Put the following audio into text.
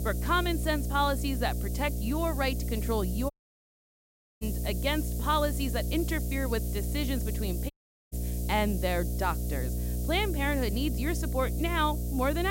for common sense policies that protect your right to control your and against policies that interfere with decisions between patients and their doctors. Planned Parenthood needs your support now more than